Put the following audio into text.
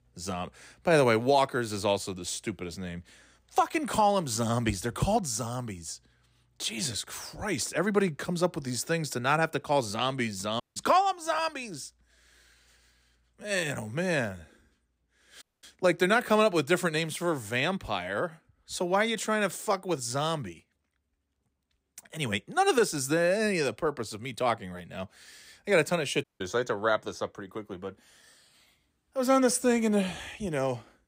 zombies. By the way, Walkers is also the stupidest name. Fucking call them zombies. They're called zombies jesus christ everybody comes up with these things to not have to call zombies zombies call them zombies man oh man like they're not coming up with different names for a vampire so why are you trying to fuck with zombie anyway none of this is the, any of the purpose of me talking right now i got a ton of shit do so i have to wrap this up pretty quickly but i was on this thing and you know